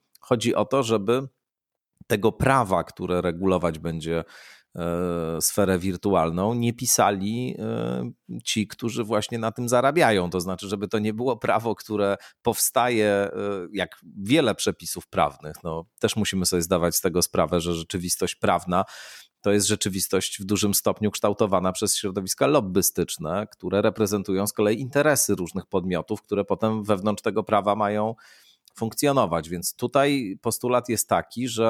chodzi o to, żeby tego prawa, które regulować będzie, sferę wirtualną nie pisali ci, którzy właśnie na tym zarabiają. To znaczy, żeby to nie było prawo, które powstaje jak wiele przepisów prawnych. No, też musimy sobie zdawać z tego sprawę, że rzeczywistość prawna to jest rzeczywistość w dużym stopniu kształtowana przez środowiska lobbystyczne, które reprezentują z kolei interesy różnych podmiotów, które potem wewnątrz tego prawa mają funkcjonować. Więc tutaj postulat jest taki, że